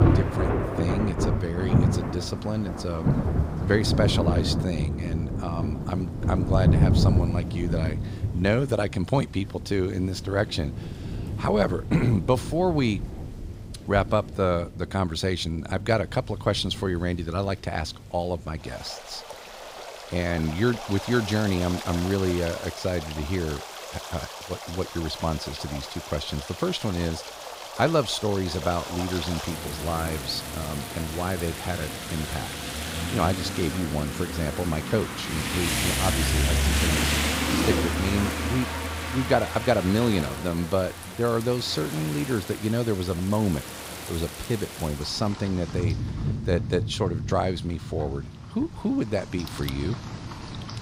different thing. It's a very, it's a discipline. It's a a very specialized thing. And, um, I'm, I'm glad to have someone like you that I know that I can point people to in this direction. However, before we wrap up the, the conversation, I've got a couple of questions for you, Randy, that I like to ask all of my guests and you with your journey. I'm, I'm really uh, excited to hear uh, what, what your response is to these two questions. The first one is I love stories about leaders in people's lives, um, and why they've had an impact you know, I just gave you one, for example, my coach, you know, who you know, obviously had some things stick with me and we, we've got, a, I've got a million of them, but there are those certain leaders that, you know, there was a moment, there was a pivot point. It was something that they, that, that sort of drives me forward. Who, who would that be for you?